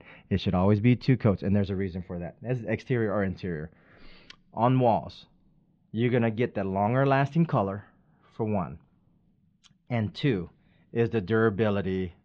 it should always be two coats and there's a reason for that this is exterior or interior on walls you're going to get that longer lasting color for one and two is the durability